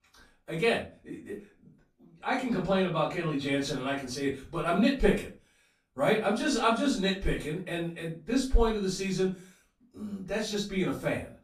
again, I can complain about Kenley Jansen, and I can say, it, but I'm nitpicking, right? I'm just, I'm just nitpicking, and at this point of the season, that's just being a fan.